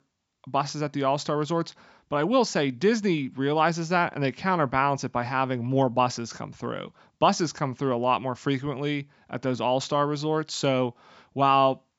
buses at the all star resorts. But I will say Disney realizes that and they counterbalance it by having more buses come through. Buses come through a lot more frequently at those all star resorts. So while